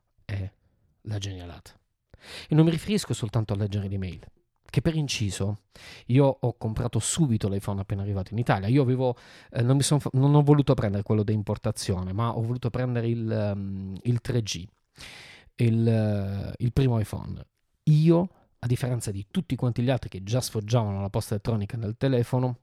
è la genialata. E non mi riferisco soltanto a leggere l'email, che per inciso, io ho comprato subito l'iPhone appena arrivato in Italia, io avevo, eh, non, mi son, non ho voluto prendere quello di importazione, ma ho voluto prendere il, um, il 3G, il, uh, il primo iPhone. Io... A differenza di tutti quanti gli altri che già sfoggiavano la posta elettronica nel telefono,